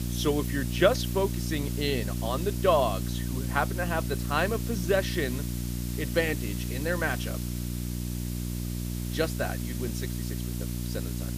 so if you're just focusing in on the dogs who happen to have the time of possession advantage in their matchup just that you'd win 66% of the time